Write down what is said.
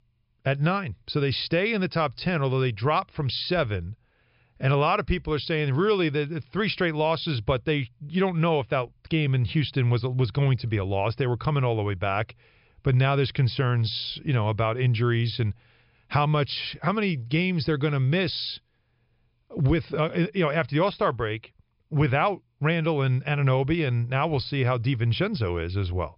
at nine, so they stay in the top ten, although they drop from seven. And a lot of people are saying, really, the, the three straight losses. But they, you don't know if that game in Houston was was going to be a loss. They were coming all the way back. But now there's concerns, you know, about injuries and how much how many games they're gonna miss with uh, you know, after the all star break without Randall and Ananobi, and now we'll see how DiVincenzo is as well.